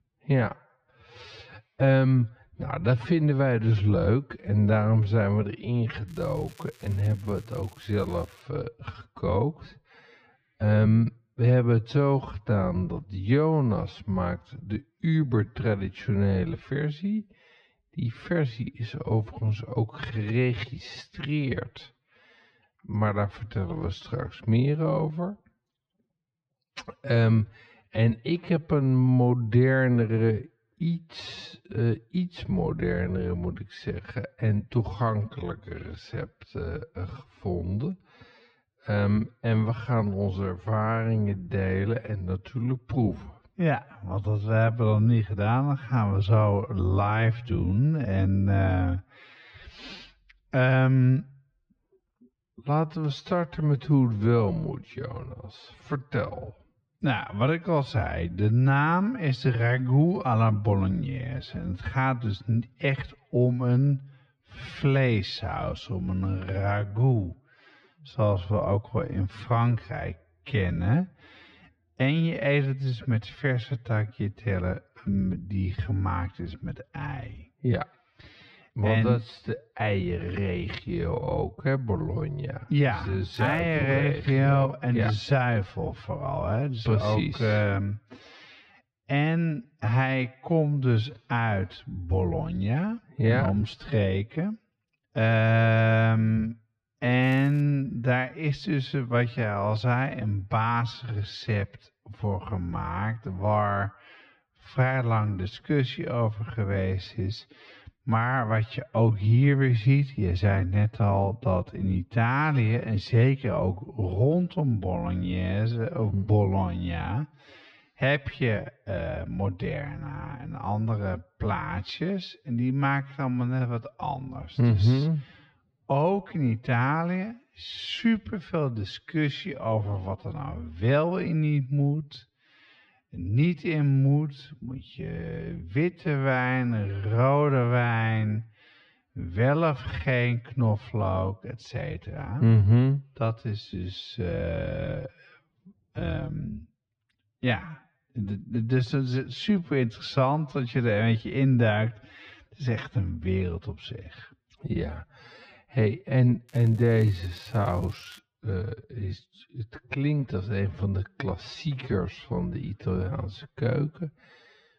Ja, um, nou dat vinden wij dus leuk en daarom zijn we erin gedoken en hebben we het ook zelf uh, gekookt. Um, we hebben het zo gedaan dat Jonas maakt de uber traditionele versie. Die versie is overigens ook geregistreerd, maar daar vertellen we straks meer over. Um, en ik heb een modernere, iets, uh, iets modernere moet ik zeggen, en toegankelijke recepten uh, gevonden. Um, en we gaan onze ervaringen delen en natuurlijk proeven. Ja, want hebben we dat niet gedaan, dan gaan we zo live doen. En uh, um, laten we starten met hoe het wel moet, Jonas. Vertel. Nou, wat ik al zei: de naam is Ragout à la Bolognaise. En het gaat dus niet echt om een vleeshuis, om een ragout, zoals we ook wel in Frankrijk kennen. En je eet het dus met verse takje tellen, die gemaakt is met ei. Ja, want en, dat is de eierenregio ook, hè? Bologna. Ja, dus de ook, en ja. de zuivel vooral. Hè? Dus Precies. Ook, uh, en hij komt dus uit Bologna, ja. omstreken. Um, en daar is dus, wat je al zei, een basisrecept voor gemaakt, waar vrij lang discussie over geweest is. Maar wat je ook hier weer ziet, je zei het net al dat in Italië en zeker ook rondom Bologna, mm-hmm. Bologna heb je uh, Moderna en andere plaatjes. en die maken het allemaal net wat anders. Dus, mm-hmm ook in Italië super veel discussie over wat er nou wel in niet moet, niet in moet. moet je witte wijn, rode wijn, wel of geen knoflook, etcetera. Mm-hmm. Dat is dus uh, um, ja, dus het d- d- is super interessant dat je er een beetje in duikt. Het is echt een wereld op zich. Ja. Hey en en deze saus uh, is het klinkt als een van de klassiekers van de Italiaanse keuken.